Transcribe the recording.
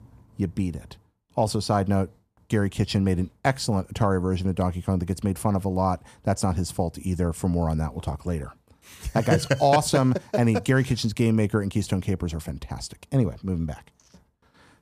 you beat it. Also, side note, Gary Kitchen made an excellent Atari version of Donkey Kong that gets made fun of a lot. That's not his fault either. For more on that, we'll talk later. that guy's awesome, and he, Gary Kitchens Game Maker and Keystone Capers are fantastic. Anyway, moving back.